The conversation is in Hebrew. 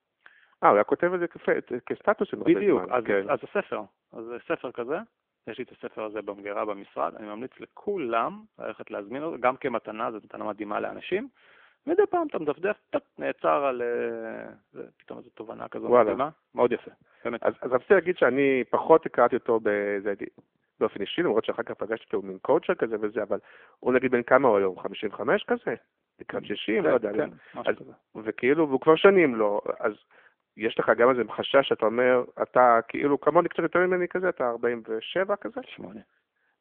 אה, הוא היה כותב את זה כפי, כסטטוסים הרבה זמן. בדיוק, אז כן. זה אז, אז ספר, זה אז ספר כזה. יש לי את הספר הזה במגירה במשרד. אני ממליץ לכולם ללכת להזמין אותו, גם כמתנה, זו מתנה מדהימה לאנשים. מדי פעם אתה מדפדף, טופ, נעצר על... זה פתאום איזו תובנה כזו וואלה. מדהימה. מאוד יפה. באמת. אז, אז רציתי להגיד שאני פחות הכרתי אותו באיזה, באופן אישי, למרות שאחר כך פגשתי איתי, מין קוד כזה וזה, אבל הוא נגיד בן כמה הוא היום? 55 כזה? לקראת 60? כן, לא כן, יודע, כן. משהו אז, כזה. וכאילו, והוא כבר שנים לא, אז יש לך גם איזה חשש, אתה אומר, אתה כאילו כמוני, קצת יותר ממני כזה, אתה 47 כזה?